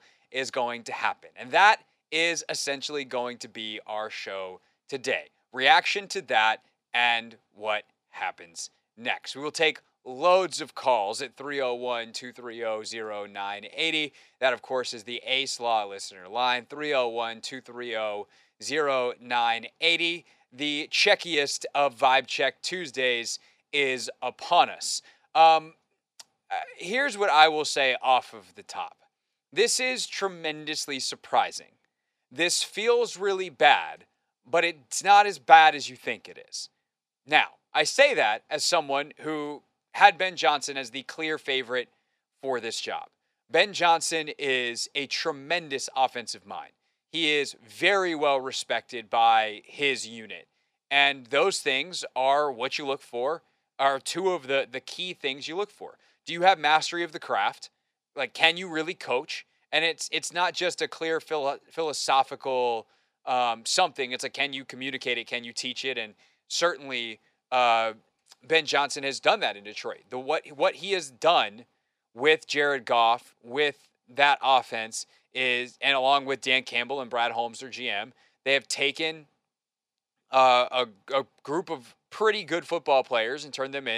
is going to happen. And that is essentially going to be our show today. Reaction to that and what happens next. We will take loads of calls at 301-230-0980 that of course is the Ace Law listener line 301-230-0980 the checkiest of vibe check Tuesdays is upon us um here's what I will say off of the top this is tremendously surprising this feels really bad but it's not as bad as you think it is now i say that as someone who had Ben Johnson as the clear favorite for this job. Ben Johnson is a tremendous offensive mind. He is very well respected by his unit, and those things are what you look for. Are two of the the key things you look for. Do you have mastery of the craft? Like, can you really coach? And it's it's not just a clear philo- philosophical um, something. It's like, can you communicate it? Can you teach it? And certainly. Uh, Ben Johnson has done that in Detroit. The, what, what he has done with Jared Goff, with that offense, is, and along with Dan Campbell and Brad Holmes, their GM, they have taken uh, a, a group of pretty good football players and turned them